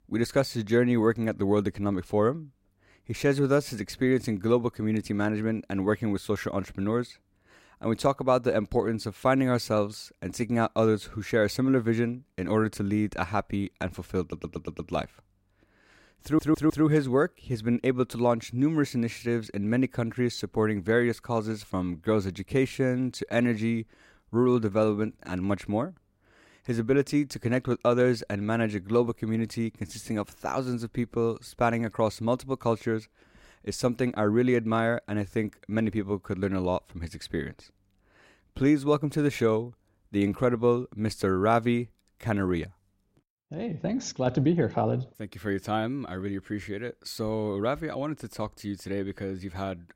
we discuss his journey working at the World Economic Forum. He shares with us his experience in global community management and working with social entrepreneurs. And we talk about the importance of finding ourselves and seeking out others who share a similar vision in order to lead a happy and fulfilled life. Through his work, he has been able to launch numerous initiatives in many countries supporting various causes from girls' education to energy, rural development, and much more. His ability to connect with others and manage a global community consisting of thousands of people spanning across multiple cultures is something I really admire, and I think many people could learn a lot from his experience. Please welcome to the show the incredible Mr. Ravi Kanaria. Hey, thanks. Glad to be here, Khalid. Thank you for your time. I really appreciate it. So, Ravi, I wanted to talk to you today because you've had